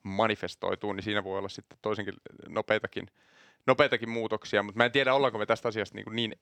manifestoituu, niin siinä voi olla sitten toisenkin nopeitakin, nopeitakin muutoksia. Mutta mä en tiedä, ollaanko me tästä asiasta niin, niin